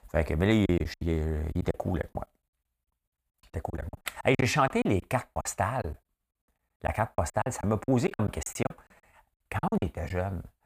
Fait que, mais là, il, il, il était cool avec moi. Il était cool avec moi. Hey, j'ai chanté les cartes postales. La carte postale, ça m'a posé comme question. Quand on était jeune...